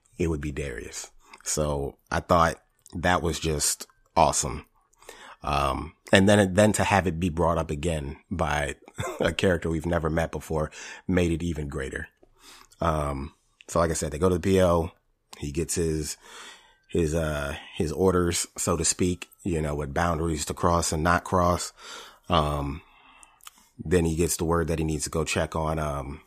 it would be Darius. So I thought that was just awesome. Um, and then, then to have it be brought up again by a character we've never met before made it even greater. Um, so, like I said, they go to the PO. He gets his, his, uh, his orders, so to speak, you know, with boundaries to cross and not cross. Um, then he gets the word that he needs to go check on, um,